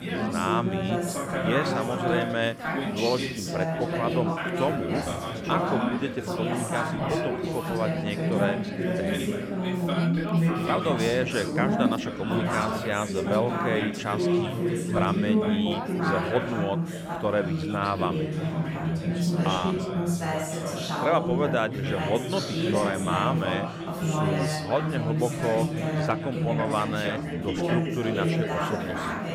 známi, je samozrejme dôležitým predpokladom k tomu, ako budete v komunikácii potom uchopovať niektoré témy. Pravdou je, že každá naša komunikácia z veľkej časti pramení z hodnôt, ktoré vyznávame. A treba povedať, že hodnoty, ktoré máme, sú hodne hlboko zakomponované do štruktúry našej osobnosti.